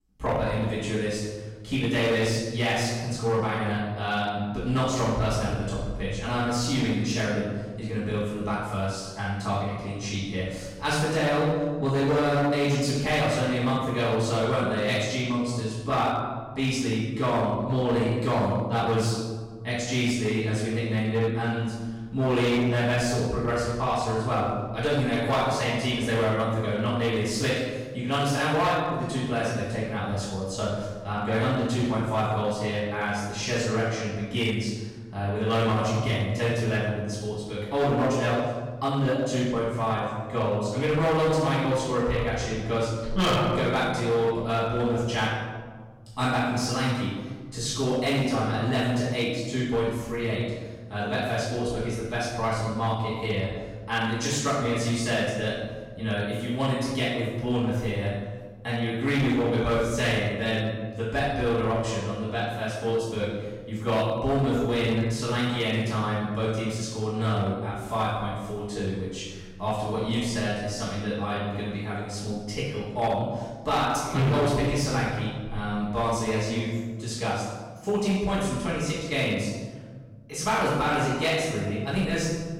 Proper individualist. Keila Davis, yes, can score a banger, um, but not strong personnel at the top of the pitch. And I'm assuming that Sheridan is going to build from the back first and target a clean sheet here. As for Dale, well, they were agents of chaos only a month ago or so, weren't they? XG monsters, but Beasley gone, Morley gone. That was XGsley, as we nicknamed him. And Morley, their best sort of progressive passer as well. I don't think they're quite the same team as they were a month ago. Not nearly as slick. You can understand why with the two players that they've taken out of their squad. So I'm um, going under 2.5 goals here as the shesurrection begins uh, with a low margin game, 10 to 11, with the sports book Oldham Rochdale under 2.5 goals. I'm going to roll on to my goal scorer pick actually because oh. go back to your uh, Bournemouth chat. I'm backing Solanke to score any time at 11 to 8 2.38 uh, the betfair sportsbook is the best price on the market here and it just struck me as you said that you know if you wanted to get with bournemouth here and you agree with what we're both saying? Then the bet builder option on the Betfair sportsbook. You've got Bournemouth win, Solanke anytime, both teams to score no at five point four two. Which, after what you've said, is something that I'm going to be having a small tickle on. But my hmm. goals pick is Solanke, um, Barnsley, as you've discussed. Fourteen points from twenty six games. It's about as bad as it gets, really. I think there's